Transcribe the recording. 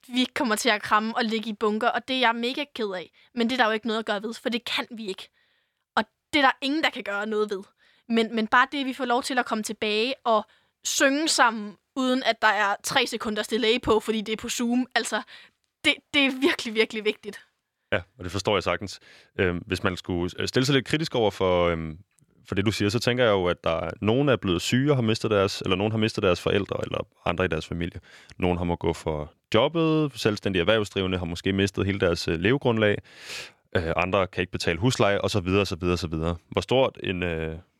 vi kommer til at kramme og ligge i bunker, og det er jeg mega ked af. Men det er der jo ikke noget at gøre ved, for det kan vi ikke det er der ingen, der kan gøre noget ved. Men, men bare det, at vi får lov til at komme tilbage og synge sammen, uden at der er tre sekunder at stille på, fordi det er på Zoom, altså det, det er virkelig, virkelig vigtigt. Ja, og det forstår jeg sagtens. Hvis man skulle stille sig lidt kritisk over for, for det, du siger, så tænker jeg jo, at der er, nogen er blevet syge og har mistet deres, eller nogen har mistet deres forældre eller andre i deres familie. Nogen har måttet gå for jobbet, selvstændige erhvervsdrivende har måske mistet hele deres levegrundlag andre kan ikke betale husleje og så videre og så videre og så videre. Hvor stort en øh,